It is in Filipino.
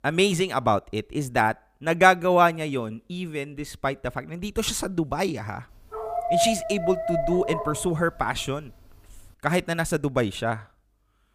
amazing about it is that nagagawa niya yon even despite the fact na dito siya sa Dubai ha and she's able to do and pursue her passion kahit na nasa Dubai siya